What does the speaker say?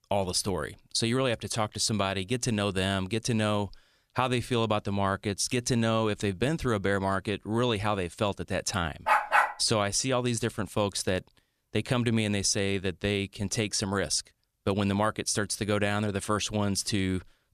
all the story. So, you really have to talk to somebody, get to know them, get to know how they feel about the markets, get to know if they've been through a bear market, really how they felt at that time. So, I see all these different folks that they come to me and they say that they can take some risk. But when the market starts to go down, they're the first ones to